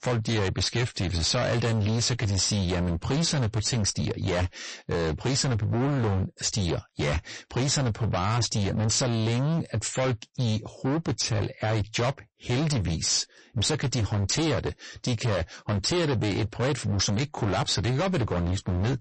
folk de er i beskæftigelse, så alt andet lige, så kan de sige, men priserne på ting stiger, ja, priserne på boliglån stiger, ja, priserne på varer stiger, men så længe, at folk i hovedbetal er i job heldigvis, Jamen så kan de håndtere det. De kan håndtere det ved et prægetforbrug, som ikke kollapser. Det kan godt være, at det går en lille smule ned,